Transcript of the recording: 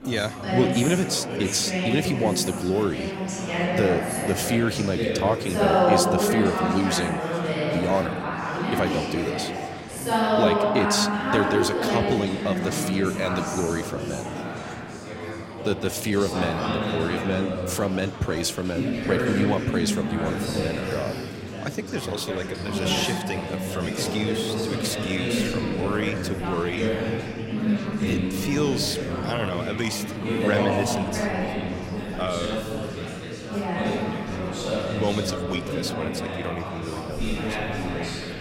Uh, yeah. Well, even if it's it's even if he wants the glory, the the fear he might be talking about is the fear of losing the honor if I don't do this. Mm. Like it's there there's a coupling of the fear and the glory from men. The, the fear of men and the glory of men from men praise from men right who do you want praise from do you want it from men or God I think there's also like a, there's a there's, shifting of from excuse to excuse from worry yeah. to worry it feels I don't know at least reminiscent of moments of weakness when it's like you don't even really know the reason of why